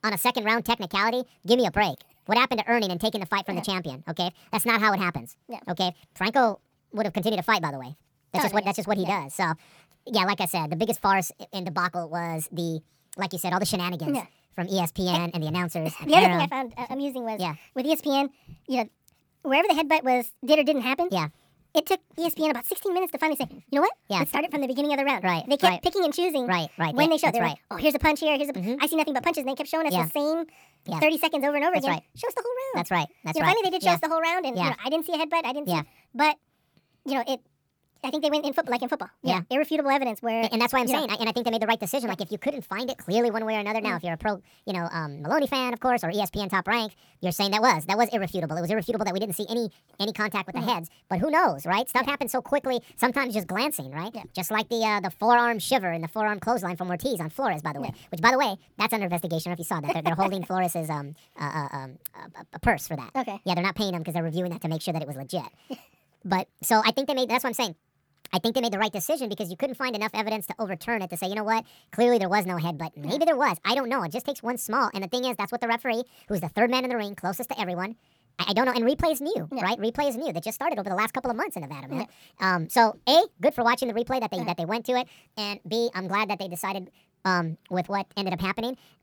on a second round technicality, give me a break. What happened to earning and taking the fight from uh-huh. the champion? Okay, that's not how it happens. Yeah. Okay, Franco would have continued to fight. By the way, that's oh, just no, what yes. that's just what he yeah. does. So. Yeah, like I said, the biggest farce in debacle was the like you said, all the shenanigans yeah. from ESPN and, and the announcers. The and other Arrow. thing I found uh, amusing was yeah. with ESPN, you know, wherever the headbutt was did or didn't happen, yeah. It took ESPN about sixteen minutes to finally say, you know what? Yeah, let's start it from the beginning of the round. Right. They kept right. picking and choosing right. Right. when the, they showed it right. Oh, here's a punch here. Here's a Mm -hmm. I see nothing but punches. And they kept showing us the same 30 seconds over and over again. That's right. Show us the whole round. That's right. That's right. You know, finally they did show us the whole round. And you know, I didn't see a headbutt. I didn't see but you know, it I think they went in football like in football. Yeah. Irrefutable evidence where And and that's why I'm saying I and I think they made the right decision. Like if you couldn't find it clearly one way or another. Mm -hmm. Now if you're a pro you know, um, Maloney fan, of course, or ESPN top rank. You're saying that was that was irrefutable. It was irrefutable that we didn't see any any contact with mm-hmm. the heads, but who knows, right? Stuff yeah. happens so quickly, sometimes just glancing, right? Yeah. Just like the uh, the forearm shiver and the forearm clothesline from Ortiz on Flores, by the way. Yeah. Which by the way, that's under investigation. I don't know if you saw that. They're they're holding Flores's um, uh, uh, um, a, a purse for that. Okay. Yeah, they're not paying them because they're reviewing that to make sure that it was legit. but so I think they made that's what I'm saying. I think they made the right decision because you couldn't find enough evidence to overturn it to say, you know what, clearly there was no head, but maybe yeah. there was. I don't know. It just takes one small. And the thing is, that's what the referee, who's the third man in the ring, closest to everyone. I don't know, and replay is new, yeah. right? Replay is new. That just started over the last couple of months in Nevada. man. Yeah. Um, so, a good for watching the replay that they uh-huh. that they went to it, and b I'm glad that they decided um, with what ended up happening.